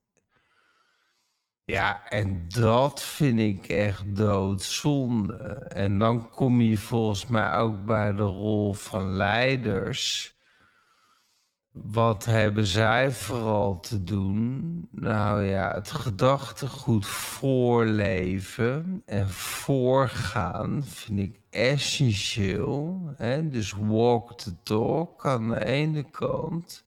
Ja, en dat vind ik echt doodzonde. En dan kom je volgens mij ook bij de rol van leiders. Wat hebben zij vooral te doen? Nou ja, het gedachtegoed voorleven en voorgaan vind ik essentieel. Hè? Dus walk the talk aan de ene kant.